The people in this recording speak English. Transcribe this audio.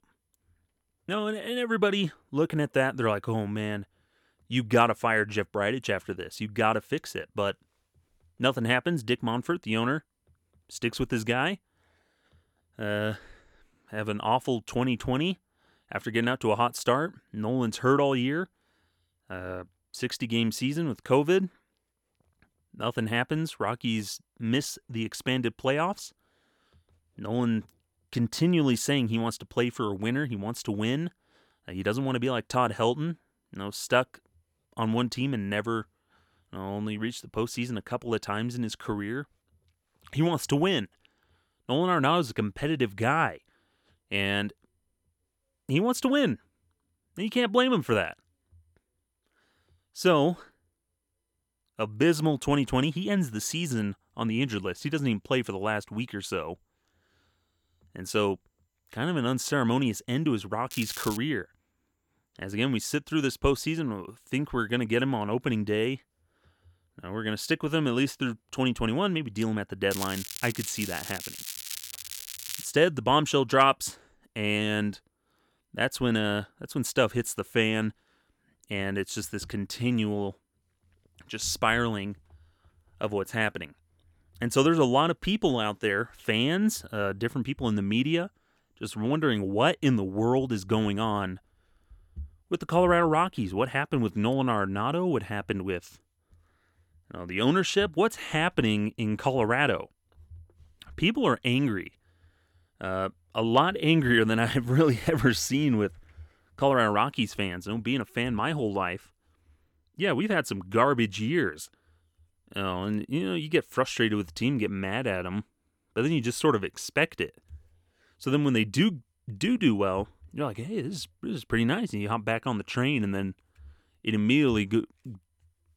Now, and everybody looking at that, they're like, "Oh man, you've got to fire Jeff Bridich after this. You've got to fix it." But nothing happens. Dick Monfort, the owner, sticks with his guy. Uh, have an awful 2020 after getting out to a hot start. Nolan's hurt all year, uh, 60-game season with COVID. Nothing happens. Rockies miss the expanded playoffs. Nolan continually saying he wants to play for a winner. He wants to win. He doesn't want to be like Todd Helton, you know, stuck on one team and never you know, only reached the postseason a couple of times in his career. He wants to win. Nolan arnott is a competitive guy, and he wants to win. You can't blame him for that. So. Abysmal 2020. He ends the season on the injured list. He doesn't even play for the last week or so. And so kind of an unceremonious end to his Rockies career. As again, we sit through this postseason, think we're gonna get him on opening day. Now uh, we're gonna stick with him at least through 2021, maybe deal him at the deadline. I could see that happening. Instead, the bombshell drops, and that's when uh that's when stuff hits the fan, and it's just this continual just spiraling of what's happening. And so there's a lot of people out there, fans, uh, different people in the media, just wondering what in the world is going on with the Colorado Rockies? What happened with Nolan Arnato? What happened with you know, the ownership? What's happening in Colorado? People are angry, uh, a lot angrier than I've really ever seen with Colorado Rockies fans. You know, being a fan my whole life, yeah, we've had some garbage years, you know, and you know you get frustrated with the team, get mad at them, but then you just sort of expect it. So then when they do do, do well, you're like, hey, this is pretty nice, and you hop back on the train, and then it immediately go,